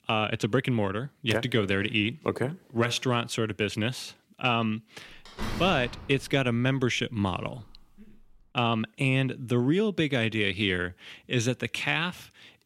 Uh, it's a brick and mortar. You yeah. have to go there to eat. Okay. Restaurant sort of business. Um, but it's got a membership model um and the real big idea here is that the calf